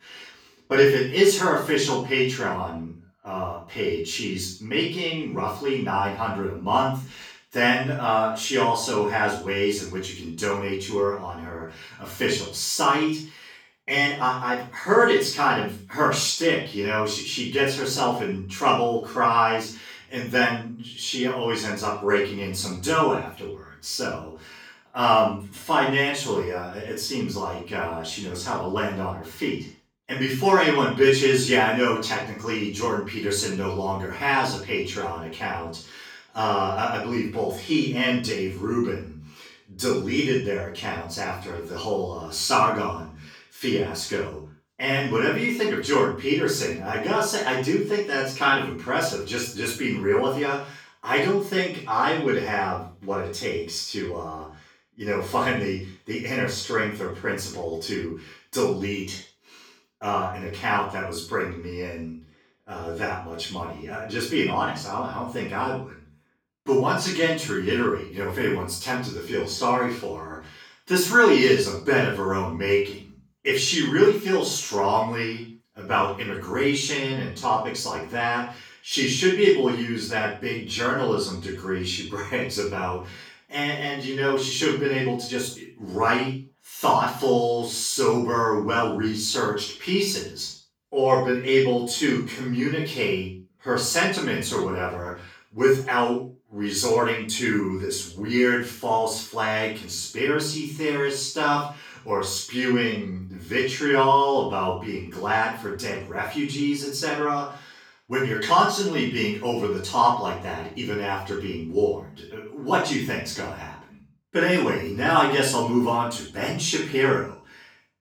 but if it is her official Patreon uh, page, she's making roughly nine hundred a month. Then uh, she also has ways in which you can donate to her on her official site and i've heard it's kind of her stick you know she gets herself in trouble cries and then she always ends up raking in some dough afterwards so um, financially uh, it seems like uh, she knows how to land on her feet and before anyone bitches yeah i know technically jordan peterson no longer has a patreon account uh, i believe both he and dave rubin Deleted their accounts after the whole uh, Sargon fiasco, and whatever you think of Jordan Peterson, I gotta say I do think that's kind of impressive. Just just being real with you, I don't think I would have what it takes to, uh, you know, find the the inner strength or principle to delete uh, an account that was bringing me in uh, that much money. Uh, just being honest, I don't, I don't think I would. But once again, to reiterate, you know, if anyone's tempted to feel sorry for her, this really is a bet of her own making. If she really feels strongly about immigration and topics like that, she should be able to use that big journalism degree she brags about. And, and you know, she should have been able to just write thoughtful, sober, well researched pieces or been able to communicate her sentiments or whatever without resorting to this weird false flag conspiracy theorist stuff or spewing vitriol about being glad for dead refugees etc when you're constantly being over the top like that even after being warned what do you think's gonna happen but anyway now i guess i'll move on to ben shapiro